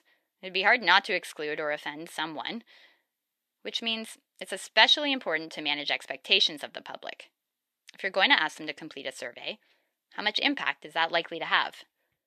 it'd be hard not to exclude or offend someone. Which means it's especially important to manage expectations of the public. If you're going to ask them to complete a survey, how much impact is that likely to have?